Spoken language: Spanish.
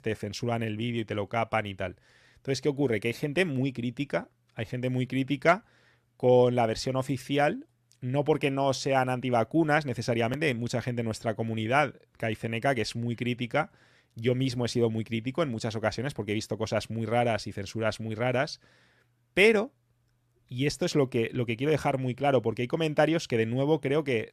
te censuran el vídeo y te lo capan y tal. Entonces, ¿qué ocurre? Que hay gente muy crítica, hay gente muy crítica con la versión oficial, no porque no sean antivacunas necesariamente, hay mucha gente en nuestra comunidad, que hay CNECA, que es muy crítica, yo mismo he sido muy crítico en muchas ocasiones porque he visto cosas muy raras y censuras muy raras, pero... Y esto es lo que lo que quiero dejar muy claro, porque hay comentarios que de nuevo creo que